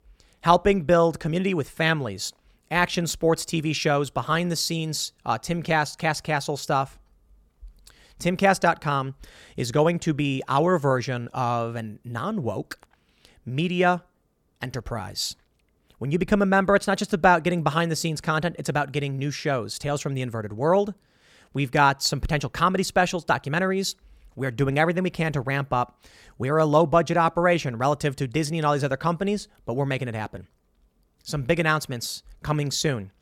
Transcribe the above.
helping build community with families, action, sports, TV shows, behind the scenes, uh, Timcast, Cast Castle stuff. Timcast.com is going to be our version of a non woke media enterprise. When you become a member, it's not just about getting behind the scenes content, it's about getting new shows, Tales from the Inverted World. We've got some potential comedy specials, documentaries. We are doing everything we can to ramp up. We are a low budget operation relative to Disney and all these other companies, but we're making it happen. Some big announcements coming soon.